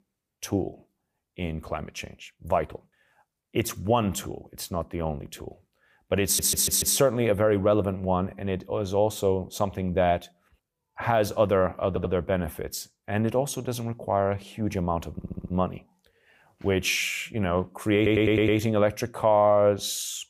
tool in climate change. Vital. It's one tool, it's not the only tool. But it's certainly a very relevant one, and it is also something that has other, other benefits. And it also doesn't require a huge amount of money, which, you know, creating electric cars,